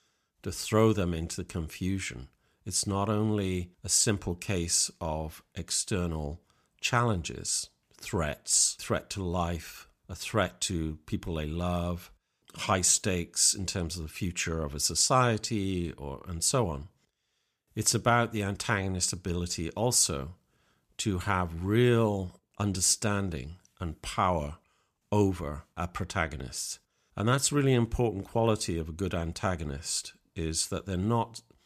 to throw them into the confusion. It's not only a simple case of external challenges, threats, threat to life, a threat to people they love, high stakes in terms of the future of a society or, and so on. It's about the antagonist's ability also to have real understanding and power over a protagonist. And that's really important quality of a good antagonist is that they're not